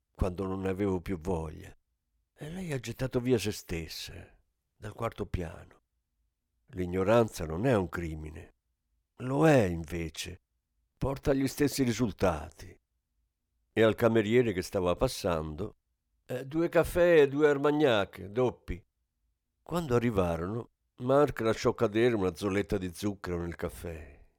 quando non ne avevo più voglia. E lei ha gettato via se stesse, dal quarto piano. L'ignoranza non è un crimine. Lo è, invece. Porta gli stessi risultati. E al cameriere che stava passando, due caffè e due armagnacche, doppi. Quando arrivarono, Mark lasciò cadere una zolletta di zucchero nel caffè,